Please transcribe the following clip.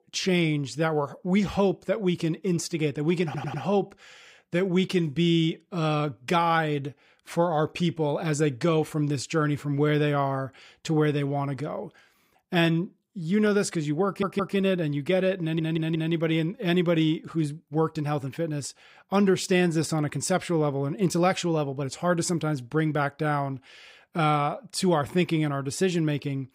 change that we're we hope that we can instigate that we can hope that we can be a guide for our people as they go from this journey from where they are to where they want to go and you know this because you work in it and you get it and anybody and anybody who's worked in health and fitness understands this on a conceptual level and intellectual level but it's hard to sometimes bring back down uh, to our thinking and our decision making